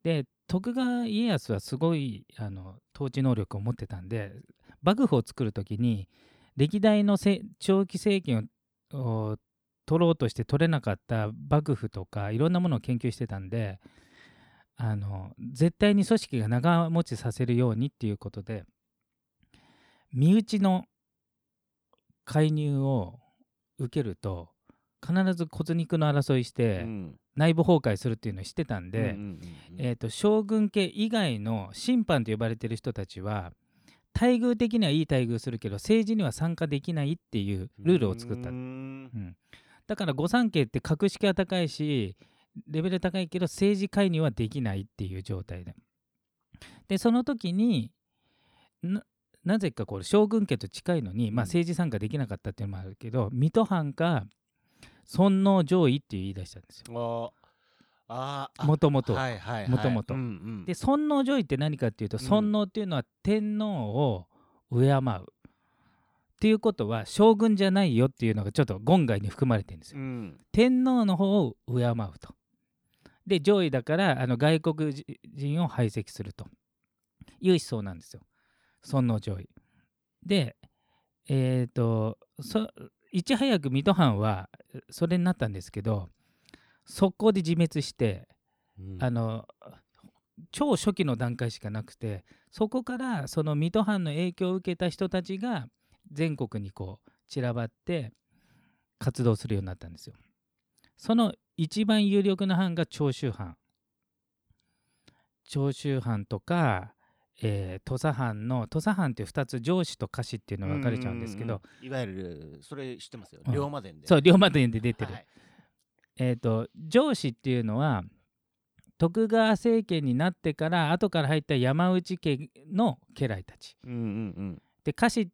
で徳川家康はすごいあの統治能力を持ってたんで幕府を作るる時に歴代のせ長期政権を取ろうとして取れなかった幕府とかいろんなものを研究してたんであの絶対に組織が長持ちさせるようにっていうことで身内の介入を受けると必ず骨肉の争いして内部崩壊するっていうのを知ってたんで、うんえー、と将軍家以外の審判と呼ばれてる人たちは待遇的にはいい待遇するけど政治には参加できないっていうルールを作ったうん、うん、だから御三家って格式は高いしレベル高いけど政治介入はできないっていう状態で,でその時に。ななぜかこれ将軍家と近いのに、まあ、政治参加できなかったっていうのもあるけど、うん、水戸藩か尊王攘夷っていう言い出したんですよ。あもともと。尊王攘夷って何かっていうと尊王っていうのは天皇を敬う、うん、っということは将軍じゃないよっていうのがちょっと権外に含まれてるんですよ。うん、天皇の方を敬うと。で攘夷だからあの外国人を排斥するという思想なんですよ。尊でえっ、ー、とそいち早く水戸藩はそれになったんですけどそこで自滅してあの超初期の段階しかなくてそこからその水戸藩の影響を受けた人たちが全国にこう散らばって活動するようになったんですよ。その一番有力な藩が長州藩。長州藩とか。えー、土佐藩の土佐藩って二つ上司と下子っていうのが分かれちゃうんですけど、うんうんうん、いわゆるそれ知ってますよ龍、うん、馬伝でそう龍馬伝で出てる、はいえー、と上司っていうのは徳川政権になってから後から入った山内家の家来たち、うんうんうん、で菓子